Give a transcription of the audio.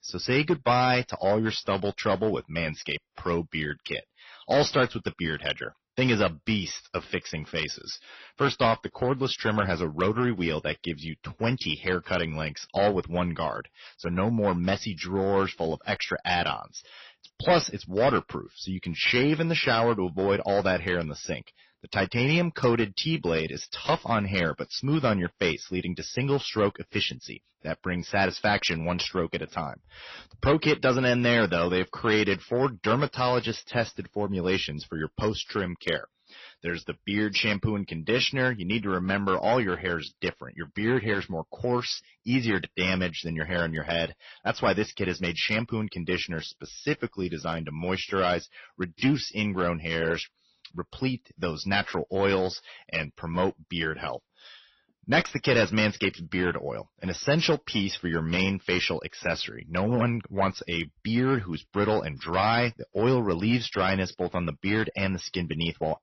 So say goodbye to all your stubble trouble with Manscaped Pro Beard Kit. All starts with the beard hedger. Thing is a beast of fixing faces. First off, the cordless trimmer has a rotary wheel that gives you 20 hair cutting lengths, all with one guard. So no more messy drawers full of extra add ons. Plus, it's waterproof, so you can shave in the shower to avoid all that hair in the sink. Titanium coated T blade is tough on hair but smooth on your face, leading to single stroke efficiency that brings satisfaction one stroke at a time. The pro kit doesn't end there, though. They have created four dermatologist tested formulations for your post trim care. There's the beard shampoo and conditioner. You need to remember all your hair is different. Your beard hair is more coarse, easier to damage than your hair on your head. That's why this kit has made shampoo and conditioner specifically designed to moisturize, reduce ingrown hairs. Replete those natural oils and promote beard health. Next, the kit has Manscaped Beard Oil, an essential piece for your main facial accessory. No one wants a beard who's brittle and dry. The oil relieves dryness both on the beard and the skin beneath while